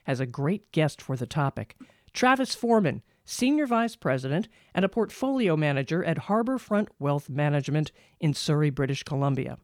has a great guest for the topic Travis Foreman, Senior Vice President and a Portfolio Manager at Harborfront Wealth Management in Surrey, British Columbia.